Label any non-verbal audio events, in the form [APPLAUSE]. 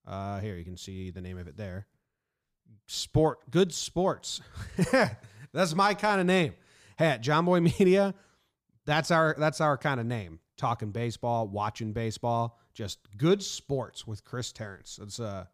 Uh, here you can see the name of it there. Sport, good sports. [LAUGHS] that's my kind of name. Hey, at John Boy Media. That's our that's our kind of name. Talking baseball, watching baseball, just good sports with Chris Terrence. That's uh,